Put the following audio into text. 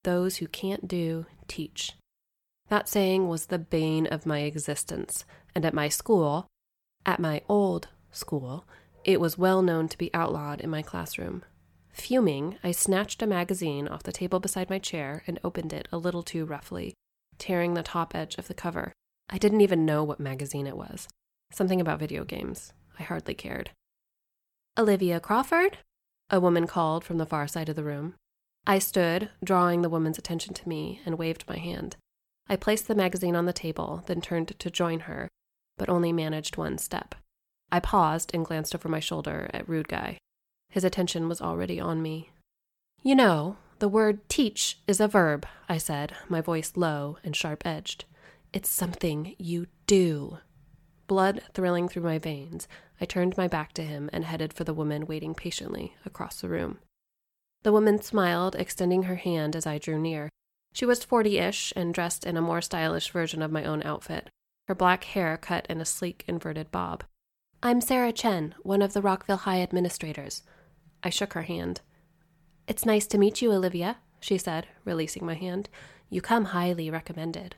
Those who can't do, teach. That saying was the bane of my existence, and at my school, at my old school, it was well known to be outlawed in my classroom. Fuming, I snatched a magazine off the table beside my chair and opened it a little too roughly, tearing the top edge of the cover. I didn't even know what magazine it was. Something about video games. I hardly cared. Olivia Crawford? A woman called from the far side of the room. I stood, drawing the woman's attention to me, and waved my hand. I placed the magazine on the table, then turned to join her, but only managed one step. I paused and glanced over my shoulder at Rude Guy. His attention was already on me. You know, the word teach is a verb, I said, my voice low and sharp edged. It's something you do. Blood thrilling through my veins, I turned my back to him and headed for the woman waiting patiently across the room. The woman smiled, extending her hand as I drew near. She was forty ish and dressed in a more stylish version of my own outfit, her black hair cut in a sleek inverted bob. I'm Sarah Chen, one of the Rockville High Administrators. I shook her hand. It's nice to meet you, Olivia, she said, releasing my hand. You come highly recommended.